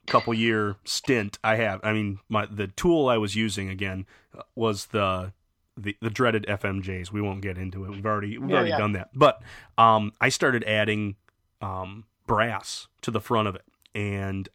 couple year stint I have I mean my the tool I was using again was the the the dreaded FMJs we won't get into it we've already we've yeah, already yeah. done that but um I started adding um brass to the front of it and